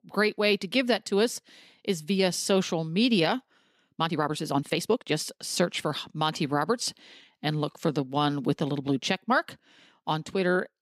great way to give that to us is via social media. Monty Roberts is on Facebook. Just search for Monty Roberts and look for the one with the little blue check mark. On Twitter